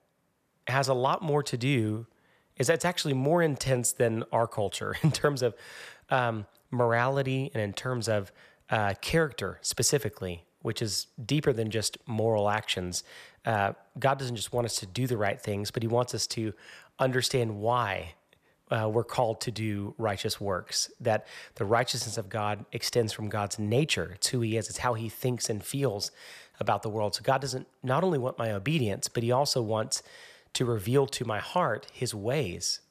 has a lot more to do is that it's actually more intense than our culture in terms of um, morality and in terms of uh, character specifically, which is deeper than just moral actions. Uh, God doesn't just want us to do the right things, but he wants us to understand why uh, we're called to do righteous works that the righteousness of God extends from god's nature, it's who he is, it's how he thinks and feels about the world. So God doesn't not only want my obedience, but he also wants to reveal to my heart his ways,